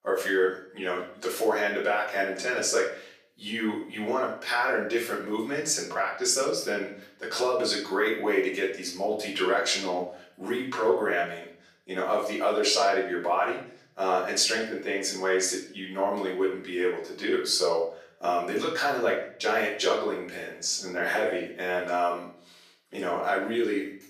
or if you're you know the forehand to backhand in tennis like you you want to pattern different movements and practice those then the club is a great way to get these multi directional reprogramming you know of the other side of your body uh, and strengthen things in ways that you normally wouldn't be able to do so um, they look kind of like giant juggling pins, and they're heavy. Yeah. And um, you know, I really,